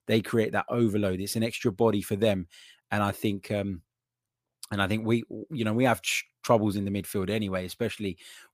they create that overload it's an extra body for them and i think um and i think we you know we have ch- Troubles in the midfield, anyway, especially